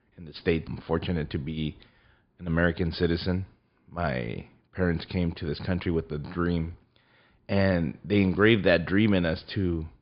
in the state i'm fortunate to be an american citizen my parents came to this country with the dream and they engrave that dream in us to